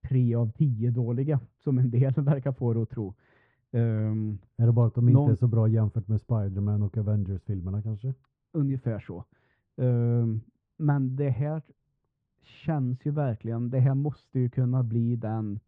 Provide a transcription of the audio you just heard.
tre av tio dåliga, som en del verkar få det att tro. Um, är det bara att de någon, inte är så bra jämfört med Spider-Man och Avengers-filmerna kanske? Ungefär så. Um, men det här känns ju verkligen, det här måste ju kunna bli den